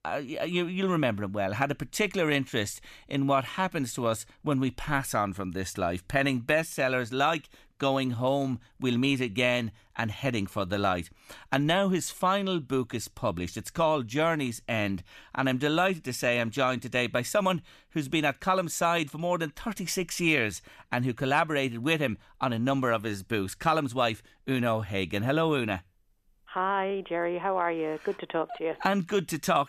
Uh, you, you'll remember him well. Had a particular interest in what happens to us when we pass on from this life. Penning bestsellers like "Going Home," "We'll Meet Again," and "Heading for the Light." And now his final book is published. It's called "Journey's End." And I'm delighted to say I'm joined today by someone who's been at Colm's side for more than thirty-six years and who collaborated with him on a number of his books. Colm's wife, Una Hagen. Hello, Una. Hi, Jerry. How are you? Good to talk to you. And good to